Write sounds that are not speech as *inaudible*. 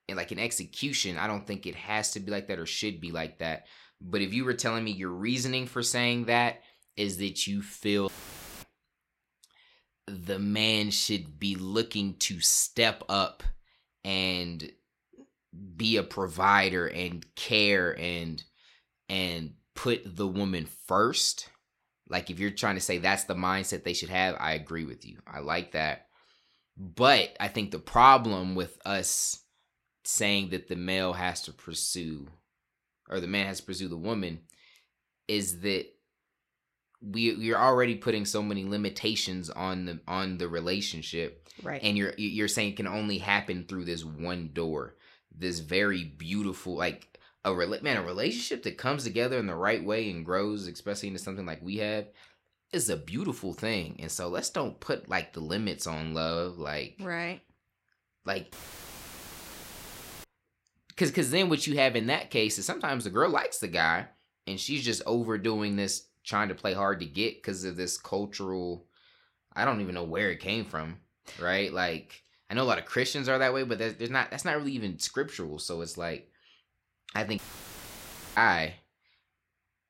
like an execution. I don't think it has to be like that or should be like that. But if you were telling me your reasoning for saying that is that you feel the man should be looking to step up and be a provider and care and and put the woman first. Like if you're trying to say that's the mindset they should have, I agree with you. I like that. But I think the problem with us saying that the male has to pursue or the man has to pursue the woman is that we you're already putting so many limitations on the on the relationship. Right. And you're you're saying it can only happen through this one door, this very beautiful, like a rel- man, a relationship that comes together in the right way and grows, especially into something like we have, is a beautiful thing. And so let's don't put like the limits on love, like right, like because because then what you have in that case is sometimes the girl likes the guy and she's just overdoing this, trying to play hard to get because of this cultural, I don't even know where it came from, *laughs* right? Like I know a lot of Christians are that way, but there's, there's not that's not really even scriptural. So it's like. I think guy,